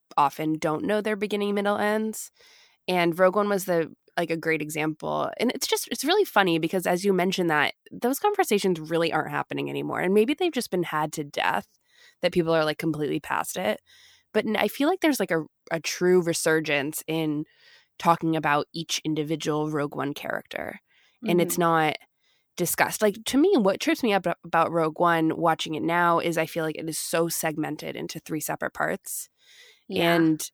often don't know their beginning, middle ends. And Rogue One was the, Like a great example. And it's just it's really funny because as you mentioned that those conversations really aren't happening anymore. And maybe they've just been had to death that people are like completely past it. But I feel like there's like a a true resurgence in talking about each individual Rogue One character. Mm -hmm. And it's not discussed. Like to me, what trips me up about Rogue One watching it now is I feel like it is so segmented into three separate parts. And